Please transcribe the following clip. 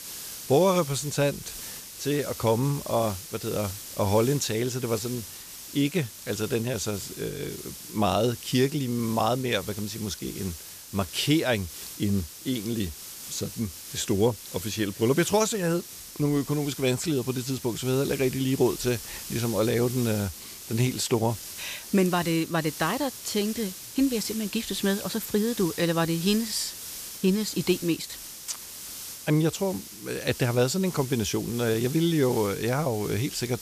borgerrepræsentant til at komme og, hvad det hedder, at holde en tale, så det var sådan ikke, altså den her så øh, meget kirkelig, meget mere, hvad kan man sige, måske en markering en egentlig sådan det store officielle bryllup. Jeg tror jeg havde nogle økonomiske vanskeligheder på det tidspunkt, så vi havde rigtig lige råd til ligesom at lave den, den helt store. Men var det, var det dig, der tænkte, hende vil jeg simpelthen giftes med, og så friede du, eller var det hendes, hendes idé mest? Jeg tror, at det har været sådan en kombination. Jeg ville jo, jeg har jo helt